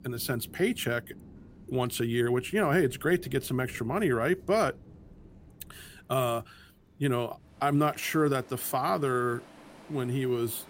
in a sense paycheck once a year which you know hey it's great to get some extra money right but uh you know I'm not sure that the father when he was